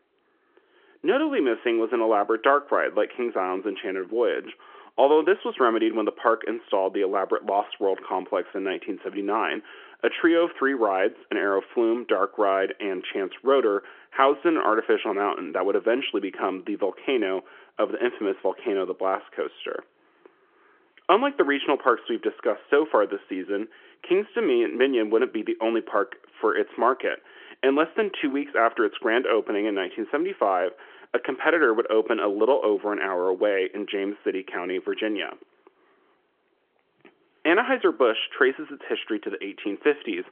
Notably missing was an elaborate dark ride like King's Island's Enchanted Voyage. Although this was remedied when the park installed the elaborate Lost World complex in 1979, a trio of three rides an arrow flume, dark ride, and chance rotor housed in an artificial mountain that would eventually become the volcano of the infamous Volcano the Blast Coaster. Unlike the regional parks we've discussed so far this season, Kings Dominion wouldn't be the only park for its market. and less than two weeks after its grand opening in 1975, a competitor would open a little over an hour away in James City County, Virginia. Anheuser-Busch traces its history to the 1850s,